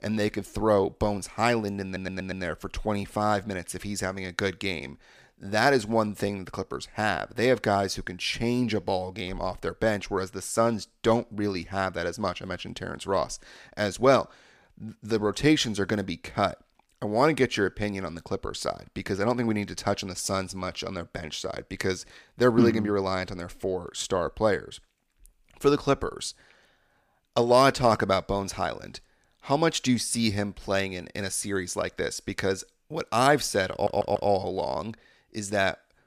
and they can throw Bones Highland in there for twenty-five minutes if he's having a good game. That is one thing that the Clippers have. They have guys who can change a ball game off their bench, whereas the Suns don't really have that as much. I mentioned Terrence Ross as well. The rotations are going to be cut. I want to get your opinion on the Clippers side because I don't think we need to touch on the Suns much on their bench side because they're really mm-hmm. going to be reliant on their four star players. For the Clippers, a lot of talk about Bones Highland. How much do you see him playing in in a series like this? Because what I've said all along. Is that